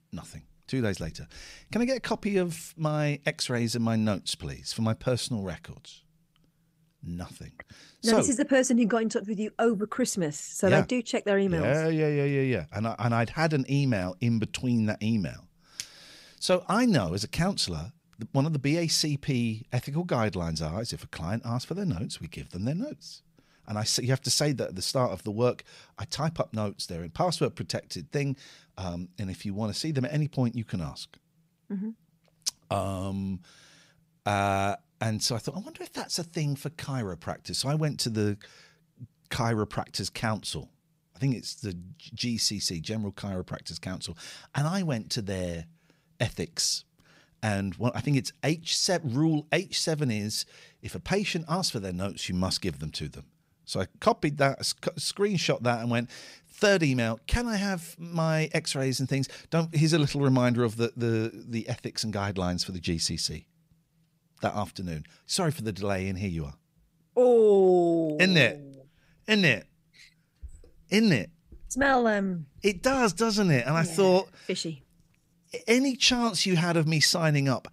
Nothing. Two days later, can I get a copy of my x rays and my notes, please, for my personal records? Nothing. Now, so, this is the person who got in touch with you over Christmas. So yeah. they do check their emails. Yeah, yeah, yeah, yeah, yeah. And, I, and I'd had an email in between that email. So I know, as a counsellor, one of the BACP ethical guidelines are, is: if a client asks for their notes, we give them their notes. And I say you have to say that at the start of the work. I type up notes they're in password protected thing, um, and if you want to see them at any point, you can ask. Mm-hmm. Um. uh and so I thought, I wonder if that's a thing for chiropractic. So I went to the chiropractors Council. I think it's the GCC, General Chiropractors Council, and I went to their ethics and what, I think it's H7 rule. H7 is if a patient asks for their notes, you must give them to them. So I copied that, sc- screenshot that and went, third email, can I have my X-rays and things?'t Here's a little reminder of the, the, the ethics and guidelines for the GCC. That afternoon. Sorry for the delay, and here you are. Oh, isn't it? Isn't it? Isn't it? Smell them. Um, it does, doesn't it? And I yeah, thought fishy. Any chance you had of me signing up